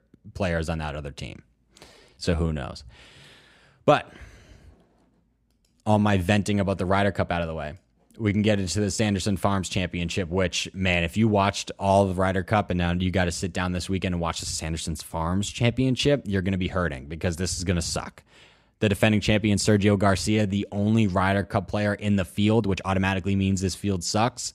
players on that other team. So who knows? But all my venting about the Ryder Cup out of the way. We can get into the Sanderson Farms Championship, which man, if you watched all the Ryder Cup and now you got to sit down this weekend and watch the Sanderson Farms Championship, you're going to be hurting because this is going to suck. The defending champion Sergio Garcia, the only Ryder Cup player in the field, which automatically means this field sucks.